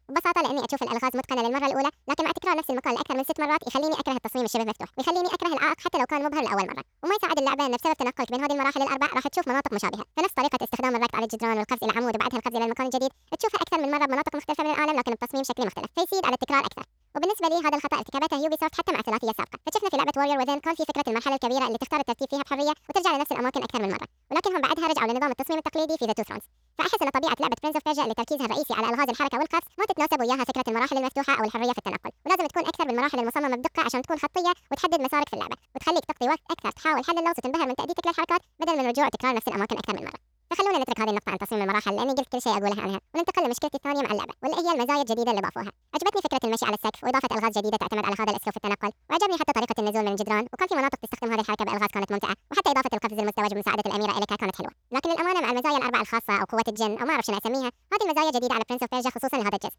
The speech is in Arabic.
ببساطة لأني أشوف الألغاز متقنة للمرة الأولى لكن مع تكرار نفس المكان لأكثر من ست مرات يخليني أكره التصميم الشبه مفتوح ويخليني أكره العائق حتى لو كان مبهر لأول مرة وما يساعد اللعبة أن بسبب تنقلك بين هذه المراحل الأربع راح تشوف مناطق مشابهة فنفس طريقة استخدام الركض على الجدران والقفز إلى عمود وبعدها القفز إلى المكان الجديد تشوفها أكثر من مرة بمناطق مختلفة من العالم لكن بتصميم شكلي مختلف فيسيد على التكرار أكثر وبالنسبة لي هذا الخطأ ارتكابته سوفت حتى مع الثلاثية السابقة فشفنا في لعبة Warrior وذين كان في فكرة المرحلة الكبيرة اللي تختار الترتيب فيها بحرية وترجع لنفس الأماكن أكثر من مرة ولكنهم بعدها رجعوا لنظام التصميم التقليدي في The Two Thrones. فأحس أن طبيعة لعبة Prince of Persia اللي تركيزها الرئيسي على ألغاز الحركة والقفز ما تتناسب وياها فكرة المراحل المفتوحة أو الحرية في التنقل. ولازم تكون أكثر بالمراحل المصممة بدقة عشان تكون خطية وتحدد مسارك في اللعبة. وتخليك تقضي وقت أكثر تحاول حل اللغز وتنبهر من تأديتك للحركات بدل من رجوع وتكرار نفس الأماكن أكثر من مرة. فخلونا نترك هذه النقطة عن تصميم المراحل لأني قلت كل شيء أقوله عنها وننتقل لمشكلتي الثانية مع اللعبة واللي هي المزايا الجديدة اللي ضافوها عجبتني فكرة المشي على السقف وإضافة ألغاز جديدة تعتمد على هذا الأسلوب في التنقل وعجبني حتى طريقة النزول من الجدران وكان في مناطق تستخدم هذه الحركة بألغاز كانت ممتعة وحتى إضافة القفز المزدوج بمساعدة الأميرة إليكا كانت حلوة لكن للأمانة مع المزايا الأربع الخاصة أو قوة الجن أو ما أعرف شنو أسميها هذه المزايا جديده على برنس اوف بيرجا خصوصا لهذا الجزء